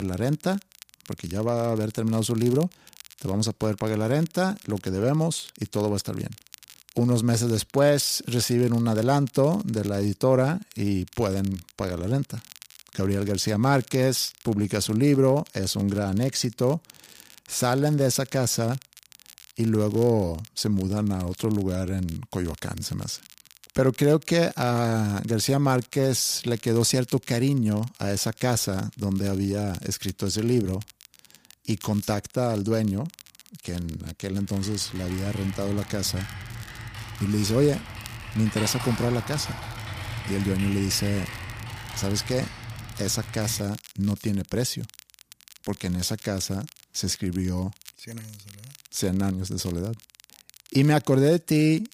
la renta, porque ya va a haber terminado su libro, te vamos a poder pagar la renta, lo que debemos y todo va a estar bien. Unos meses después reciben un adelanto de la editora y pueden pagar la renta. Gabriel García Márquez publica su libro, es un gran éxito, Salen de esa casa y luego se mudan a otro lugar en Coyoacán, se me hace. Pero creo que a García Márquez le quedó cierto cariño a esa casa donde había escrito ese libro y contacta al dueño, que en aquel entonces le había rentado la casa, y le dice, oye, me interesa comprar la casa. Y el dueño le dice, ¿sabes qué? Esa casa no tiene precio, porque en esa casa... Se escribió 100 años, de soledad. 100 años de Soledad. Y me acordé de ti, y,